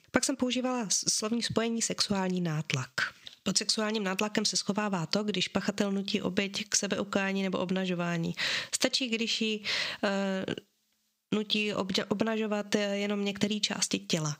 Pak jsem používala slovní spojení sexuální nátlak. Pod sexuálním nátlakem se schovává to, když pachatel nutí oběť k sebeukání nebo obnažování. Stačí, když ji uh, nutí obdě, obnažovat jenom některé části těla,